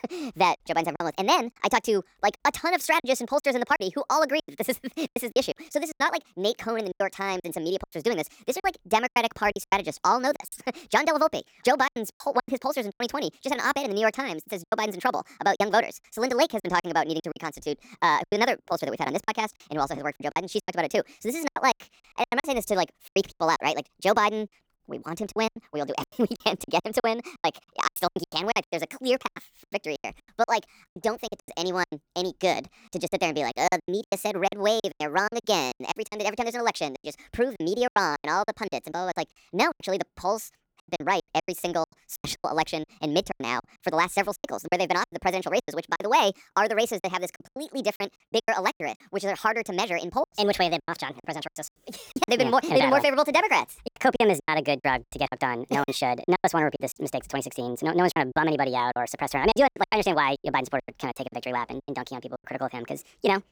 that Joe Biden's having a problem with. And then I talked to like a ton of strategists and pollsters in the party who all agreed that this is this is the issue. So this is not like Nate Cohn in the New York Times and some media pollsters doing this. These are like Democratic Party strategists. All know this. John De La Volpe, Joe Biden's pol- one of his pollsters in 2020, just had an op-ed in the New York Times that says Joe Biden's in trouble about young voters. So Linda Lake has been talking about needing to reconstitute. Uh, who's another pollster that we've had on this podcast and who also has worked for Joe Biden? She's talked about it too. So this is not like. And I'm not saying this to like freak people out, right? Like Joe Biden, we want him to win. We will do everything we can to get him to win. Like I still think he can win. I think there's a clear path for victory here. But like I don't think it does anyone any good to just sit there and be like, "Uh, oh, the media said red wave and they're wrong again." And every time that every time there's an election, they just prove the media wrong and all the pundits and blah blah, blah. it's like, "No, actually the polls have been right every single special election and midterm now for the last several cycles, where they've been off of the presidential races, which by the way, are the races that have this completely different, bigger electorate, which is harder to measure in polls. And which way have they been off, John, in the presidential races? yeah, they've been yeah, more they've been more way. favorable to Democrats. Yeah, copium is not a good drug to get hooked on. No one should. None of us want to repeat this mistake to 2016. So no, no one's trying to bum anybody out or suppress turn. I mean I do under, like I understand why you know, Biden's Supporters are kind of taking a victory lap and, and dunking on people who are critical of him because you know